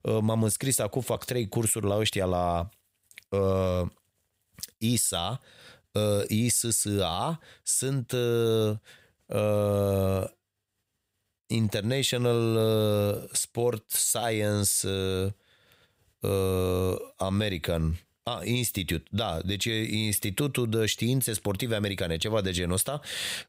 m-am înscris acum, fac trei cursuri la ăștia la uh, ISA. Uh, ISSA sunt uh, uh, International Sport Science uh, uh, American. A, Institut, da, deci e Institutul de Științe Sportive Americane, ceva de genul ăsta.